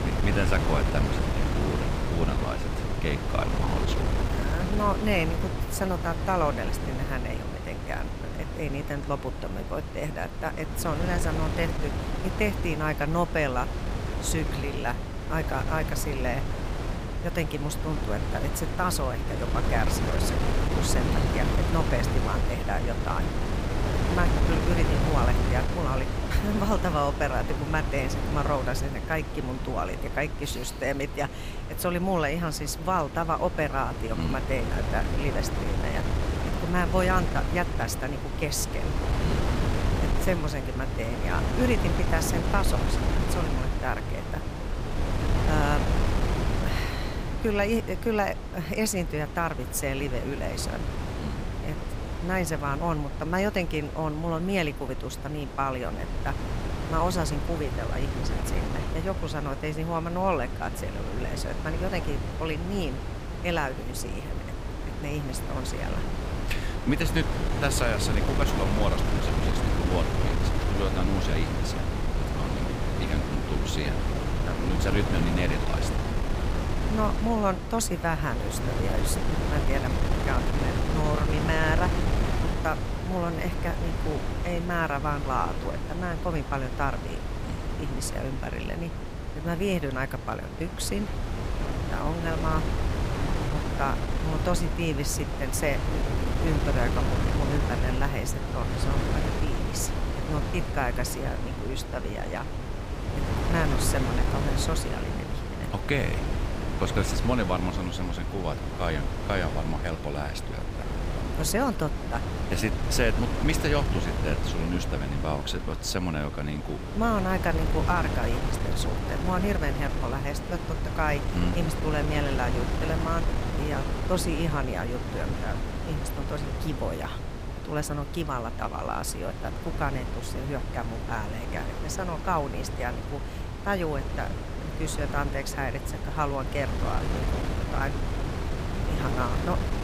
miten sä koet tämmöiset niin uudenlaiset keikkailumahdollisuudet? No niin, niin kuin sanotaan, taloudellisesti hän ei ole mitenkään, että ei niitä nyt loputtomiin voi tehdä. Että, että se on yleensä noin tehty, niin tehtiin aika nopealla syklillä, aika, aika silleen, jotenkin musta tuntuu, että, että se taso ehkä jopa kärsi joissakin sen mm. takia, että nopeasti vaan tehdään jotain. Että mä kyllä yritin huolehtia, että mulla oli valtava operaatio, kun mä tein sen, kun mä roudasin sen kaikki mun tuolit ja kaikki systeemit. Ja, et se oli mulle ihan siis valtava operaatio, kun mä tein näitä live kun mä en voi anta, jättää sitä niinku kesken. Että semmoisenkin mä tein ja yritin pitää sen tason siinä, että se oli mulle tärkeetä. Kyllä, kyllä esiintyjä tarvitsee live-yleisön, että näin se vaan on, mutta minulla on, mielikuvitusta niin paljon, että mä osasin kuvitella ihmiset sinne. Ja joku sanoi, että ei siinä huomannut ollenkaan, että siellä oli yleisö. Mä jotenkin olin niin eläydyin siihen, että, että, ne ihmiset on siellä. Mites nyt tässä ajassa, niin kuka sulla on muodostunut semmoiseksi niin luottoihmiseksi? Onko tullut jotain uusia ihmisiä, jotka on niin kuin ikään kuin tullut siihen? Nyt se rytmi on niin erilaista. No, mulla on tosi vähän ystäviä, jos nyt mä en tiedä, mikä on tämmöinen normimäärä. Mutta mulla on ehkä niinku, ei määrä vaan laatu, että mä en kovin paljon tarvii mm. ihmisiä ympärilleni. Että mä viihdyn aika paljon yksin, mulla ei on mitään ongelmaa, mutta mulla on tosi tiivis sitten se ympyrä, joka mun, mun ympärillen läheiset on, niin se on aika tiivis. Että ne on pitkäaikaisia niinku ystäviä ja et mä en ole semmoinen kauhean sosiaalinen ihminen. Okei. Okay koska siis moni varmaan sanoi semmoisen kuvan, että kun kai Kaijan, varmaan helppo lähestyä. Että, että on. No se on totta. Ja sitten se, että, mutta mistä johtuu sitten, että sulla on ystävä, niin vaan onko se, olet semmoinen, joka niinku... Mä oon aika niin arka ihmisten suhteen. Mä on hirveän helppo lähestyä totta kai. Mm. Ihmiset tulee mielellään juttelemaan ja tosi ihania juttuja, mitä ihmiset on tosi kivoja ne tulee sanoa kivalla tavalla asioita, että kukaan ei tule siellä hyökkää mun päälle. Eikä, että ne sanoo kauniisti ja niin kuin tajuu, että ne kysyy, että anteeksi häiritsen, kun haluan kertoa niin kuin jotain ihanaa. No,